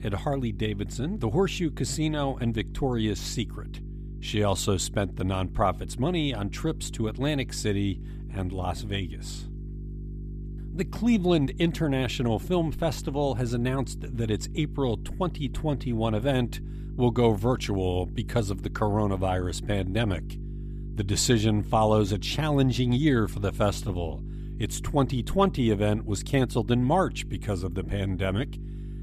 at Harley Davidson, the Horseshoe Casino, and Victoria's Secret. She also spent the nonprofit's money on trips to Atlantic City and Las Vegas. The Cleveland International Film Festival has announced that its April 2021 event will go virtual because of the coronavirus pandemic. The decision follows a challenging year for the festival. Its 2020 event was canceled in March because of the pandemic,